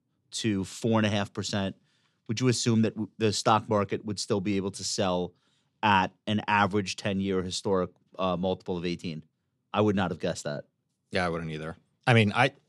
to four and a half percent, would you assume that the stock market would still be able to sell at an average ten year historic uh multiple of eighteen? I would not have guessed that. Yeah, I wouldn't either. I mean, I